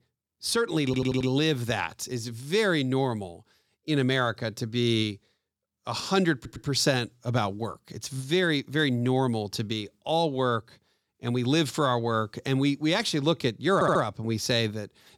certainly live that. It's very normal in America to be 100% about work. It's very, very normal to be all work. And we live for our work, and we, we actually look at Europe, and we say that